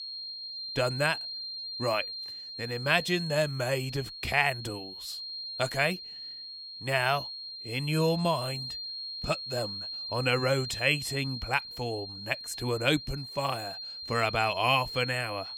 Done that? Right. Then imagine they're made of candles. OK? Now. In your mind, put them on a rotating platform next to an open fire for about half an hour.